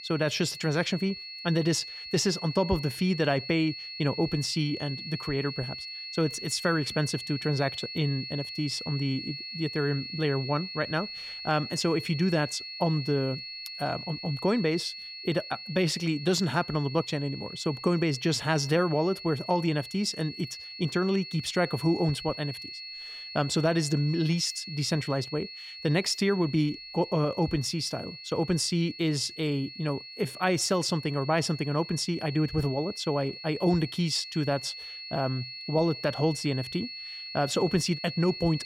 So that's just the transaction fee, and that is this is on top of the fee that I pay, you know, OpenSea and the creator, perhaps. So it's it's very expensive to transact in NFTs on the the Ethereum layer one right now, um, and so if you do that on the um, on, on Coinbase, it basically doesn't happen on the blockchain anymore. So Coinbase just has their wallet with all the NFTs and it internally keeps track of who owns what NFTs. Um, so that is the least decentralized way. The next tier would be uh, OpenSea style. So OpenSea is a, you know, if I sell something or buy something on OpenSea, I do it with a wallet. So I, I own the keys to that um, wallet that holds the NFT. Uh, so OpenSea at no point